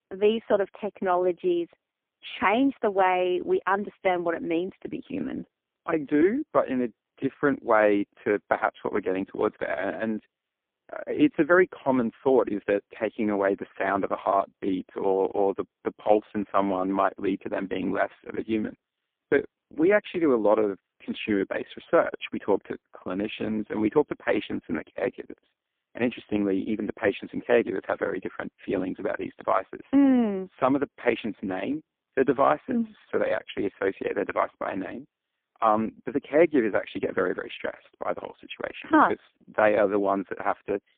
these sort of technologies change the way we understand what it means to be human? i do, but in a different way to perhaps what we're getting towards there. and it's a very common thought is that taking away the sound of a heartbeat or, or the, the pulse in someone might lead to them being less of a human we actually do a lot of consumer-based research we talk to clinicians and we talk to patients and their caregivers and interestingly even the patients and caregivers have very different feelings about these devices mm. some of the patients name the devices mm. so they actually associate their device by a name um, but the caregivers actually get very very stressed by the whole situation huh. because they are the ones that have to